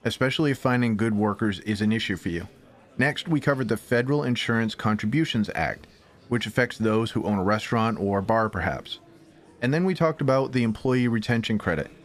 especially if finding good workers is an issue for you next we covered the federal insurance contributions act which affects those who own a restaurant or a bar perhaps and then we talked about the employee retention credit